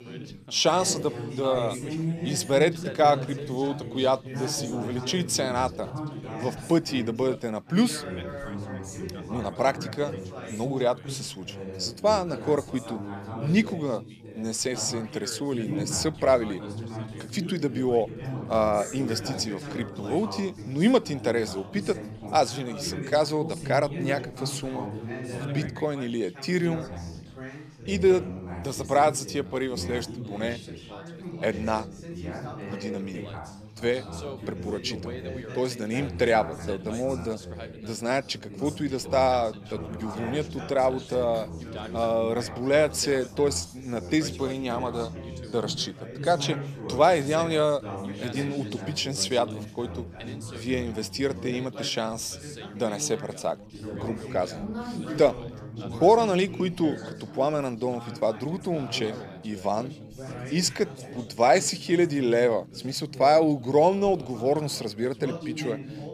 шанса да, да изберете такава криптовалута, която да си увеличи цената в пъти и да бъдете на плюс, но на практика много рядко се случва. Затова на хора, които никога не се, се интересували и не са правили каквито и да било а, инвестиции в криптовалути, но имат интерес да опитат, аз винаги съм казвал да вкарат някаква сума в биткоин или етириум и да, да забравят за тия пари в следващите поне една година минимум. Две препоръчително. Тоест да не им трябва да, да могат да, да знаят, че каквото и да става, ако ги уволнят от работа, а, разболеят се, т.е. на тези пари няма да, да разчитат. Така че това е идеалният, един утопичен свят, в който вие инвестирате и имате шанс да не се прецакат. Грубо казано. Та, хора, нали, които като Пламен Андонов и това другото момче, Иван, искат по 20 000 лева. В смисъл, това е огромна отговорност, разбирате ли, пичове.